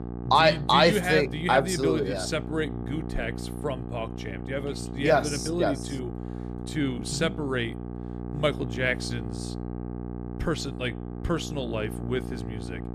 Do you, do, I, you I have, think, do you have the ability yeah. to separate Gutex from Champ? Do you have, a, do you yes, have an ability yes. to to separate mm-hmm. Michael Jackson's person, like personal life, with his music?